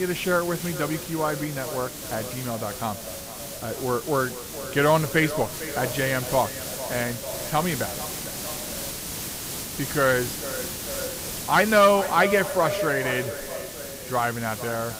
you to share it with me, WQIB Network at gmail.com. Uh, or, or get on to Facebook at JM Talk and tell me about it because i know i get frustrated driving out there